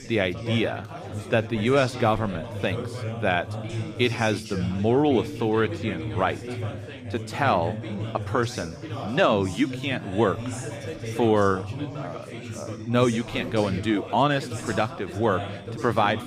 the idea that the US government thinks that it has the moral authority and right. To tell a person no you can't work for uh, uh, no you can't go and do honest productive work to provide